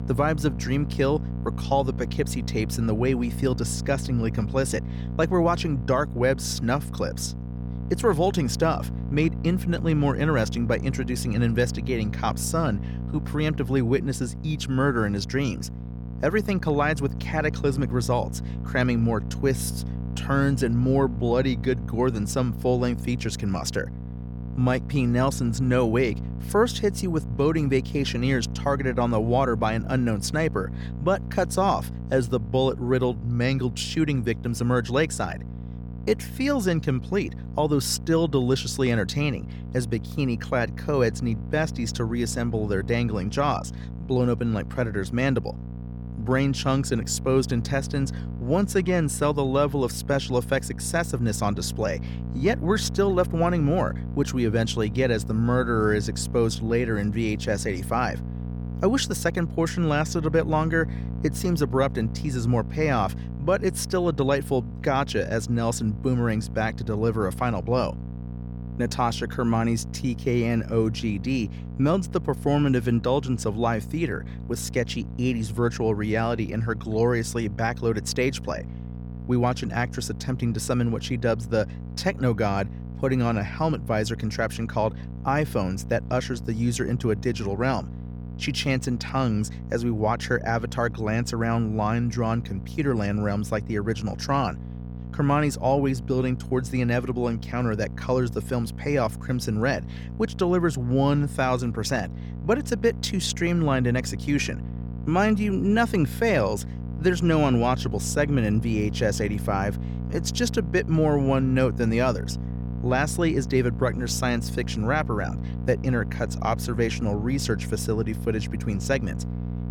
the vibes of dreamkill recall the poughkeepsie tapes in the way we feel disgustingly complicit like we're watching dark web snuff clips it's revolting stuff, made infinitely more interesting by introducing an investigating cop's son who preemptively witnesses each murder in his dreams. Everything collides with cataclysmic results, cramming more twists, turns and more bloody good gore than some full-length features can muster. Mike P. Nelson's No Wake first hits you with boating vacationers targeted on the water by an unknown sniper, but cuts off as the bullet-riddled mangled shooting victims emerge lakeside. It feels incomplete, although still deliciously entertaining, as bikini-clad coeds need besties to reassemble their dangling jaws, blown open like predator's mandible. Brain chunks and exposed intestines once again sell the level of special effects excessiveness on display. Yet we're still left wanting more, which we eventually get as the murderer is exposed later in VHS85. I wish the second portion lasted a bit longer. It seems abrupt and teases more payoff, but it's still a delightful gotcha as Nelson boomerangs back to deliver a final blow. Natasha Kermani's TKNOGD melds the performative indulgence of live theater with sketchy 80s virtual reality in her gloriously backloaded stage play. We watch an actress attempting to summon what she dubs the techno god, putting on a helmet visor contraption called iPhones that ushers the user into a digital realm. She chants in tongues as we watch her avatar glance around line drawn computer land realms like the original Tron. Kermani's always building towards the inevitable encounter that colors the film's payoff crimson red, which delivers 1000%, but it's a bit too streamlined in execution. Mind you, nothing fails, there's no unwatchable segment in VHS 85, it's just a bit more one note than the others. Lastly is David Bruckner's science fiction wraparound that intercuts observational research facility footage between segments.